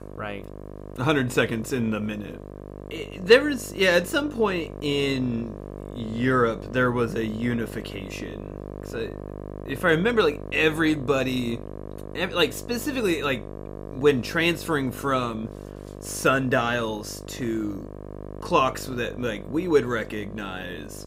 right 100 seconds in the minute it, there was yeah at some point in europe there was a unification so if i remember like everybody like specifically like when transferring from sundials to clocks that like we would recognize